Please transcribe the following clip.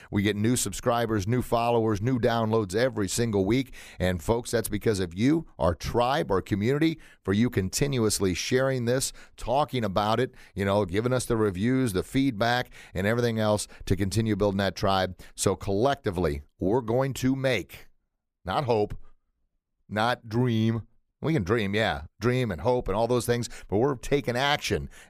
We get new subscribers, new followers, new downloads every single week, and folks, that's because of you, our tribe, our community, for you continuously sharing this, talking about it, you know, giving us the reviews, the feedback and everything else to continue building that tribe. So collectively, we're going to make not hope, not dream, we can dream, yeah, dream and hope and all those things, but we're taking action,